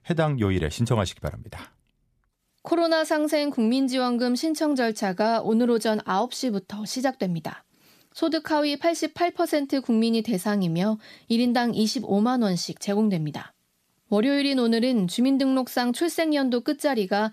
해당 요일에 신청하시기 바랍니다. 코로나 상생 국민지원금 신청 절차가 오늘 오전 9시부터 시작됩니다. 소득 하위 88% 국민이 대상이며 1인당 25만 원씩 제공됩니다. 월요일인 오늘은 주민등록상 출생 년도 끝자리가